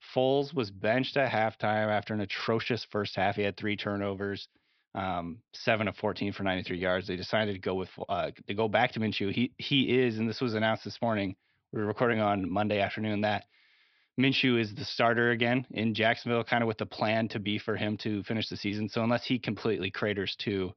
Foles was benched at halftime after an atrocious first half. He had three turnovers, um, seven of fourteen for 93 yards. They decided to go with uh, to go back to Minshew. He he is, and this was announced this morning. We were recording on Monday afternoon that. Minshew is the starter again in jacksonville kind of with the plan to be for him to finish the season so unless he completely craters too